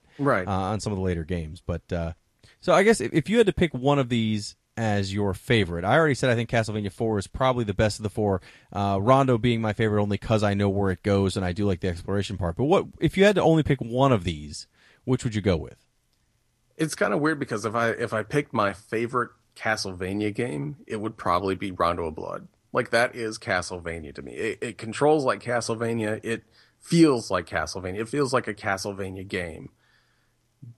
right uh, on some of the later games. But uh, so I guess if, if you had to pick one of these as your favorite, I already said I think Castlevania Four is probably the best of the four, uh, Rondo being my favorite only because I know where it goes and I do like the exploration part. But what if you had to only pick one of these? Which would you go with? It's kind of weird because if I if I picked my favorite Castlevania game, it would probably be Rondo of Blood. Like that is Castlevania to me. It, it controls like Castlevania. It feels like Castlevania. It feels like a Castlevania game.